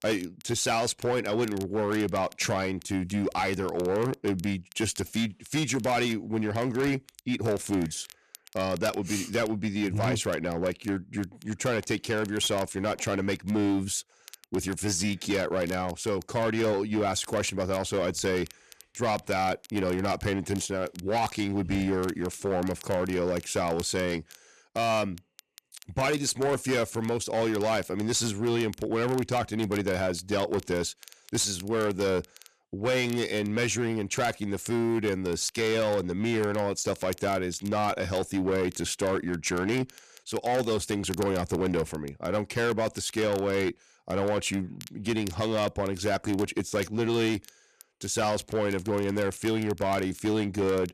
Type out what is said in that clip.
I, to sal's point i wouldn't worry about trying to do either or it would be just to feed feed your body when you're hungry eat whole foods uh that would be that would be the advice mm-hmm. right now like you're you're you're trying to take care of yourself you're not trying to make moves with your physique yet right now so cardio you asked a question about that also i'd say drop that you know you're not paying attention to that. walking would be your your form of cardio like sal was saying um Body dysmorphia for most all your life. I mean, this is really important. Whenever we talk to anybody that has dealt with this, this is where the weighing and measuring and tracking the food and the scale and the mirror and all that stuff like that is not a healthy way to start your journey. So all those things are going out the window for me. I don't care about the scale weight. I don't want you getting hung up on exactly which. It's like literally to Sal's point of going in there, feeling your body, feeling good.